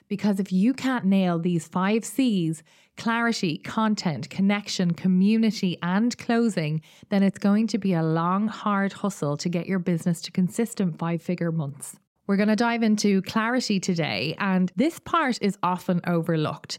Because if you can't nail these five C's clarity, content, connection, community, and closing, then it's going to be a long, hard hustle to get your business to consistent five figure months. We're going to dive into clarity today. And this part is often overlooked